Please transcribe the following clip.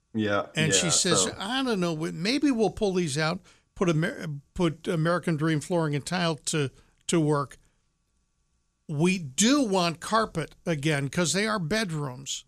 Yeah, and yeah, she says, so. I don't know. Maybe we'll pull these out. Put put American Dream Flooring and Tile to to work. We do want carpet again because they are bedrooms,